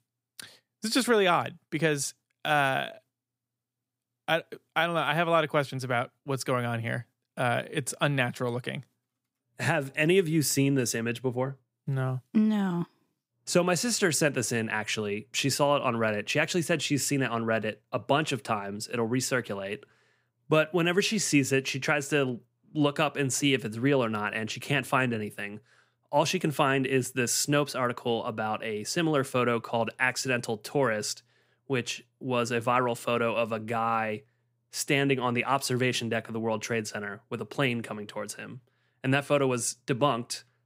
It's just really odd because uh, I I don't know. I have a lot of questions about what's going on here. Uh, it's unnatural looking. Have any of you seen this image before? No, no. So my sister sent this in. Actually, she saw it on Reddit. She actually said she's seen it on Reddit a bunch of times. It'll recirculate, but whenever she sees it, she tries to look up and see if it's real or not, and she can't find anything. All she can find is this Snopes article about a similar photo called "Accidental Tourist," which was a viral photo of a guy standing on the observation deck of the World Trade Center with a plane coming towards him. And that photo was debunked,